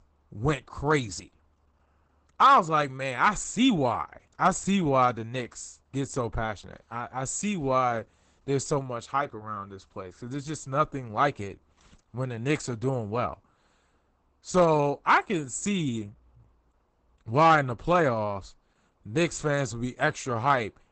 went crazy. I was like, man, I see why. I see why the Knicks get so passionate. I, I see why... There's so much hype around this place because there's just nothing like it when the Knicks are doing well. So I can see why in the playoffs, Knicks fans would be extra hype